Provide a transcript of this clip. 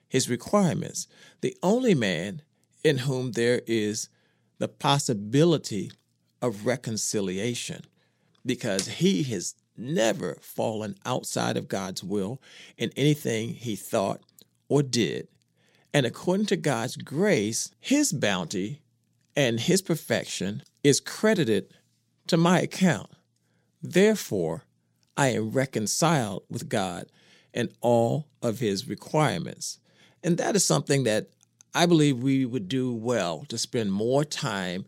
his requirements, the only man in whom there is. The possibility of reconciliation because he has never fallen outside of God's will in anything he thought or did. And according to God's grace, his bounty and his perfection is credited to my account. Therefore, I am reconciled with God and all of his requirements. And that is something that. I believe we would do well to spend more time